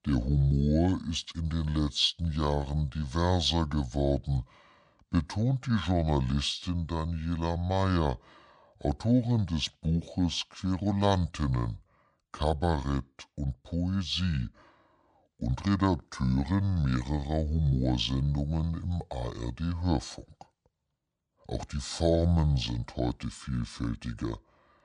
Der Humor ist in den letzten Jahren diverser geworden, betont die Journalistin Daniela Meyer, Autorin des Buches Querulantinnen, Kabarett und Poesie und Redakteurin mehrerer Humorsendungen im ARD-Hörfunk. Auch die Formen sind heute vielfältiger,